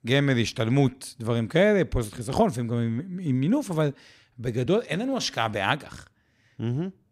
גמל, השתלמות, דברים כאלה, פוסט חיסכון, לפעמים mm-hmm. גם עם מינוף, אבל בגדול אין לנו השקעה באג"ח, mm-hmm.